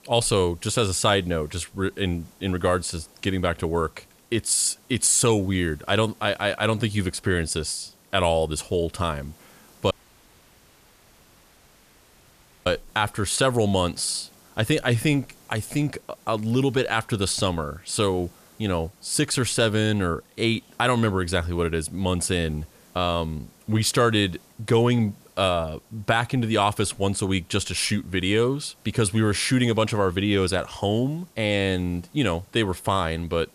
Also, just as a side note, just re- in in regards to getting back to work, it's it's so weird. I don't I, I don't think you've experienced this at all this whole time, but after several months. I think I think I think a little bit after the summer, so you know six or seven or eight. I don't remember exactly what it is months in. Um, we started going uh, back into the office once a week just to shoot videos because we were shooting a bunch of our videos at home, and you know they were fine, but